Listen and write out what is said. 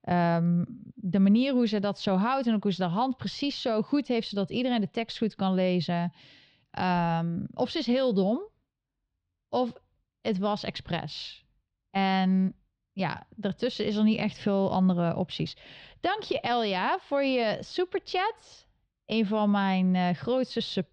De manier hoe ze dat zo houdt en ook hoe ze de hand precies zo goed heeft zodat iedereen de tekst goed kan lezen. Of ze is heel dom, of het was expres. En ja, daartussen is er niet echt veel andere opties. Dank je, Elja, voor je super chat. Een van mijn grootste